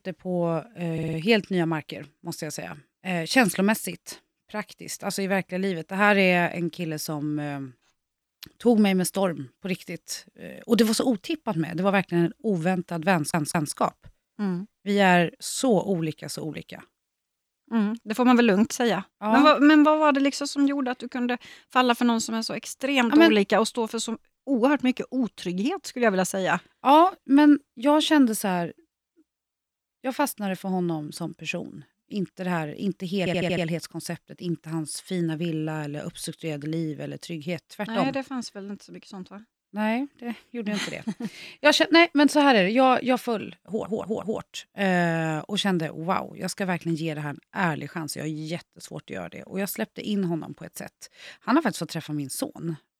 på eh, helt nya marker måste jag säga. Eh, känslomässigt, praktiskt, alltså i verkliga livet. Det här är en kille som eh, tog mig med storm på riktigt. Eh, och det var så otippat med. Det var verkligen en oväntad vänskap. Mm. Vi är så olika, så olika. Mm, det får man väl lugnt säga. Ja. Men, vad, men vad var det liksom som gjorde att du kunde falla för någon som är så extremt ja, men, olika och stå för så oerhört mycket otrygghet? skulle jag vilja säga. Ja, men jag kände så här. Jag fastnade för honom som person. Inte, det här, inte helhetskonceptet, inte hans fina villa eller uppstrukturerade liv eller trygghet. Tvärtom. Nej, det fanns väl inte så mycket sånt va? Nej, det gjorde inte det. Jag kände, nej, men så här är det. Jag, jag föll hårt eh, och kände, wow, jag ska verkligen ge det här en ärlig chans. Jag har jättesvårt att göra det. Och jag släppte in honom på ett sätt. Han har faktiskt fått träffa min son.